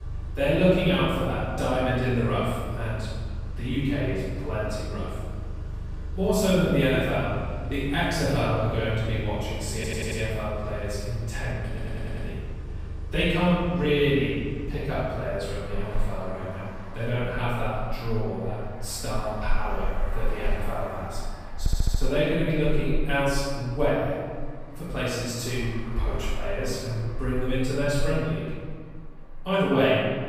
They're looking out for that diamond in the rough, and the UK is plenty rough. More so than the NFL, the XFL are going to be watching CFL players intently. They can't really pick up players from the NFL right now. They don't have that draw, that star power that the NFL has. So they're going to be looking elsewhere for places to poach players and bring them into their Spring League. Either way,